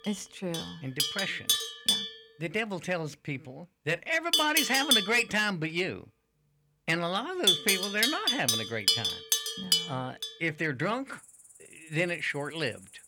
It's true. And depression. Yeah. The devil tells people that everybody's having a great time but you. And a lot of those people, they're not having a great time no uh, if they're drunk then it's short-lived